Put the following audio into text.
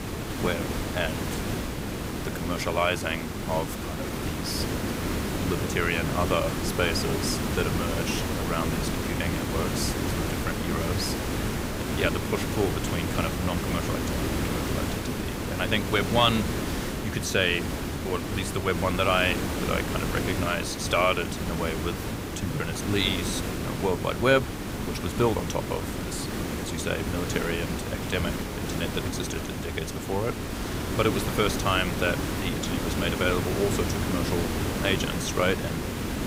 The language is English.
web and the commercializing of kind of these. Libertarian, other spaces that emerge around these computing networks through different eras, and yeah, the push-pull between kind of non-commercial activity and commercialized activity. And I think Web One, you could say, or at least the Web One that I that I kind of recognize, started in a way with Tim Berners-Lee's, you know, World Wide Web, which was built on top of this, as you say, military and academic internet that existed in decades before it. But it was the first time that the internet was made available also to commercial. Agents, right? And